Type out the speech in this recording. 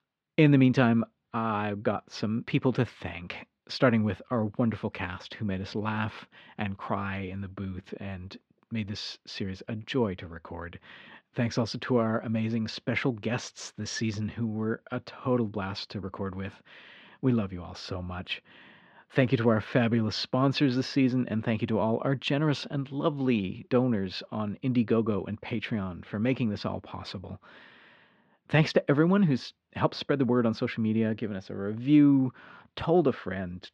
In the meantime, I've got some people to thank, starting with our wonderful cast who made us laugh and cry in the booth and. Made this series a joy to record. Thanks also to our amazing special guests this season who were a total blast to record with. We love you all so much. Thank you to our fabulous sponsors this season, and thank you to all our generous and lovely donors on Indiegogo and Patreon for making this all possible. Thanks to everyone who's helped spread the word on social media, given us a review, told a friend,